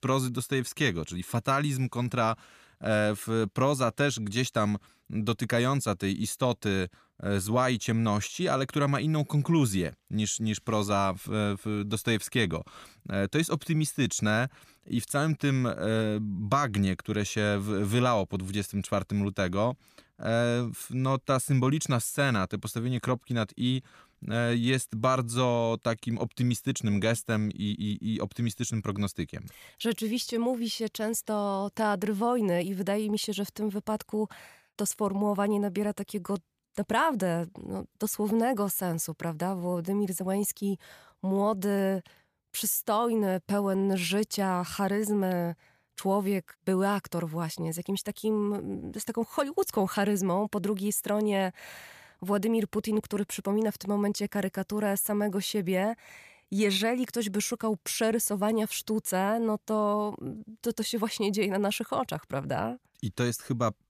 prozy Dostojewskiego, czyli fatalizm kontra e, w proza też gdzieś tam. Dotykająca tej istoty zła i ciemności, ale która ma inną konkluzję niż, niż proza Dostojewskiego. To jest optymistyczne, i w całym tym bagnie, które się wylało po 24 lutego, no ta symboliczna scena, to postawienie kropki nad I, jest bardzo takim optymistycznym gestem i, i, i optymistycznym prognostykiem. Rzeczywiście mówi się często o teatr wojny, i wydaje mi się, że w tym wypadku to sformułowanie nabiera takiego naprawdę no, dosłownego sensu, prawda? Władimir Złański, młody, przystojny, pełen życia, charyzmy, człowiek, były aktor, właśnie, z jakimś takim, z taką hollywoodzką charyzmą. Po drugiej stronie, Władimir Putin, który przypomina w tym momencie karykaturę samego siebie. Jeżeli ktoś by szukał przerysowania w sztuce, no to, to to się właśnie dzieje na naszych oczach, prawda? I to jest chyba